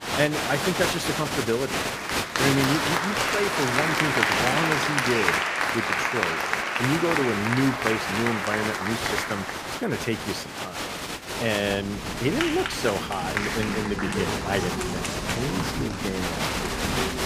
And I think that's just a comfortability thing. You know yeah. what I mean? You, you you play for one team for as long as he did with Detroit, and you go to a new place, a new environment, a new system. It's going to take you some time. Yeah. And he didn't look so hot in, in in the beginning. I didn't think. Let me see his game log here.